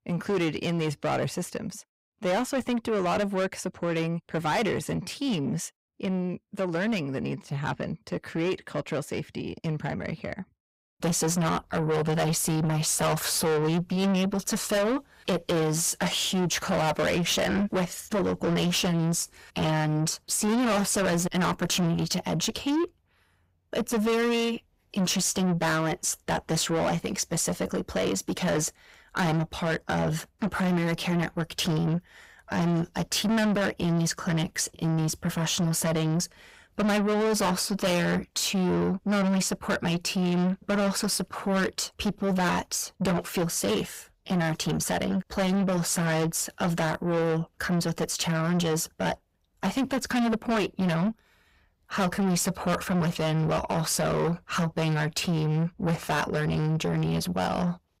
included in these broader systems they also i think do a lot of work supporting providers and teams in the learning that needs to happen to create cultural safety in primary care. This is not a role that I see myself solely being able to fill. It is a huge collaboration with the local nations and seeing it also as an opportunity to educate. It's a very interesting balance that this role, I think, specifically plays because I am a part of a primary care network team. I'm a team member in these clinics, in these professional settings, but my role is also there to not only support my team, but also support people that don't feel safe in our team setting. Playing both sides of that role comes with its challenges, but I think that's kind of the point, you know? How can we support from within while also helping our team with that learning journey as well?